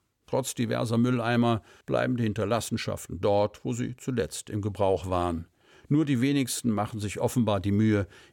Trotz diverser Mülleimer bleiben die Hinterlassenschaften dort, wo sie zuletzt im Gebrauch waren. Nur die wenigsten machen sich offenbar die Mühe,